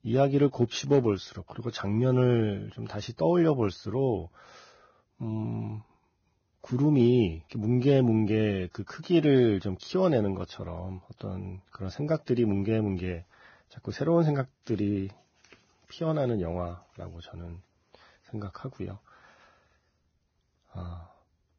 이야기를 곱씹어 볼수록 그리고 장면을 좀 다시 떠올려 볼수록. 음... 구름이 뭉게뭉게 그 크기를 좀 키워내는 것처럼 어떤 그런 생각들이 뭉게뭉게 자꾸 새로운 생각들이 피어나는 영화라고 저는 생각하고요. 아